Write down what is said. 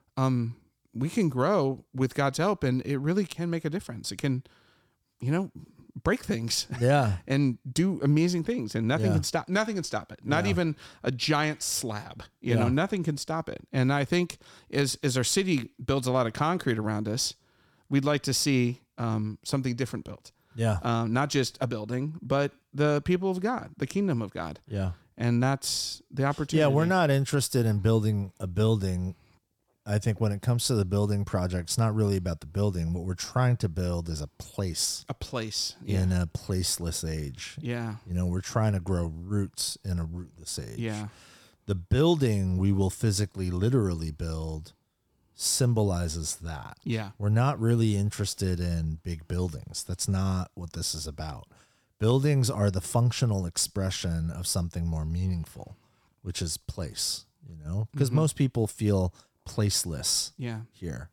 um, we can grow with God's help, and it really can make a difference. It can, you know, break things yeah. and do amazing things, and nothing yeah. can stop. Nothing can stop it. Not yeah. even a giant slab. You yeah. know, nothing can stop it. And I think as as our city builds a lot of concrete around us, we'd like to see um, something different built. Yeah. Um, not just a building, but the people of God, the kingdom of God. Yeah. And that's the opportunity. Yeah. We're not interested in building a building. I think when it comes to the building project, it's not really about the building. What we're trying to build is a place. A place. Yeah. In a placeless age. Yeah. You know, we're trying to grow roots in a rootless age. Yeah. The building we will physically, literally build symbolizes that yeah we're not really interested in big buildings that's not what this is about buildings are the functional expression of something more meaningful which is place you know because mm-hmm. most people feel placeless yeah here